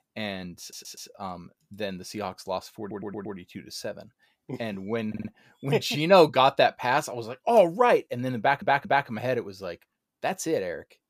and um then the seahawks lost 42 to 7 and when when chino got that pass i was like all oh, right. and then in the back of my head it was like that's it, Eric,